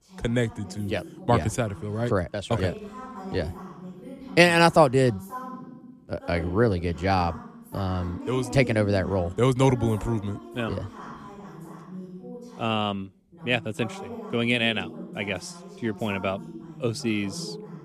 connected to yep. Marcus yeah. Satterfield, right? Correct. That's right. Okay. Yeah. yeah. And I thought did a really good job. um it was, Taking over that role, that was notable improvement. Yeah. yeah. Um. Yeah, that's interesting. Going in and out. I guess to your point about OCs